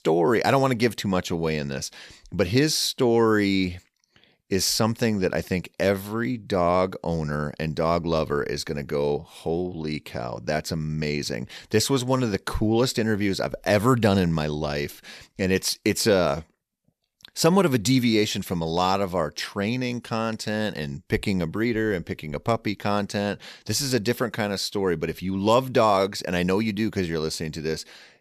I don't want to give too much away in this, but his story is something that I think every dog owner and dog lover is going to go, Holy cow, that's amazing. This was one of the coolest interviews I've ever done in my life. And it's, it's a, Somewhat of a deviation from a lot of our training content and picking a breeder and picking a puppy content. This is a different kind of story, but if you love dogs, and I know you do because you're listening to this,